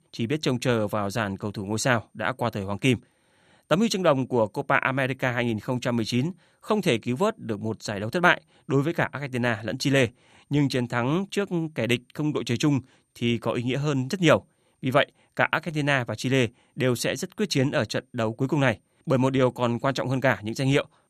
chỉ biết trông chờ vào dàn cầu thủ ngôi sao đã qua thời hoàng kim. Tấm huy chương đồng của Copa America 2019 không thể cứu vớt được một giải đấu thất bại đối với cả Argentina lẫn Chile, nhưng chiến thắng trước kẻ địch không đội trời chung thì có ý nghĩa hơn rất nhiều. Vì vậy, cả Argentina và Chile đều sẽ rất quyết chiến ở trận đấu cuối cùng này bởi một điều còn quan trọng hơn cả những danh hiệu,